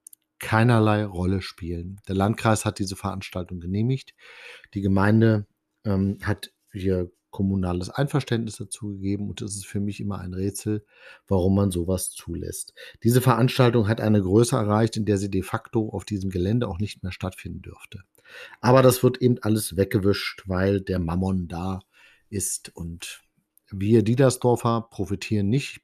keinerlei Rolle spielen. Der Landkreis hat diese Veranstaltung genehmigt. Die Gemeinde ähm, hat hier. Kommunales Einverständnis dazu gegeben und es ist für mich immer ein Rätsel, warum man sowas zulässt. Diese Veranstaltung hat eine Größe erreicht, in der sie de facto auf diesem Gelände auch nicht mehr stattfinden dürfte. Aber das wird eben alles weggewischt, weil der Mammon da ist und wir Diedersdorfer profitieren nicht. Ich